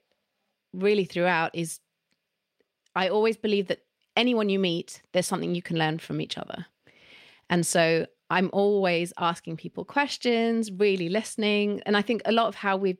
really throughout, is I always believe that anyone you meet, there's something you can learn from each other. And so I'm always asking people questions, really listening. And I think a lot of how